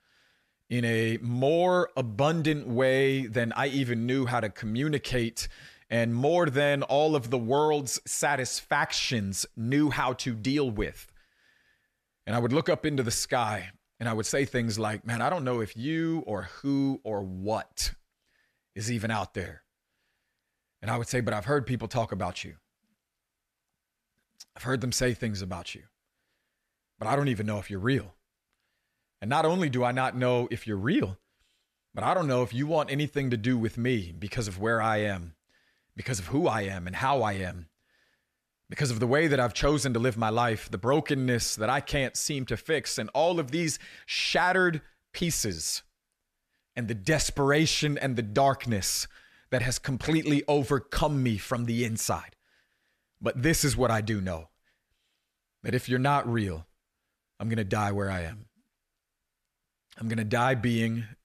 in a more abundant way than I even knew how to communicate, and more than all of the world's satisfactions knew how to deal with. And I would look up into the sky, and I would say things like, Man, I don't know if you or who or what is even out there. And I would say, but I've heard people talk about you. I've heard them say things about you, but I don't even know if you're real. And not only do I not know if you're real, but I don't know if you want anything to do with me because of where I am, because of who I am and how I am, because of the way that I've chosen to live my life, the brokenness that I can't seem to fix, and all of these shattered pieces, and the desperation and the darkness. That has completely overcome me from the inside. But this is what I do know that if you're not real, I'm gonna die where I am. I'm gonna die being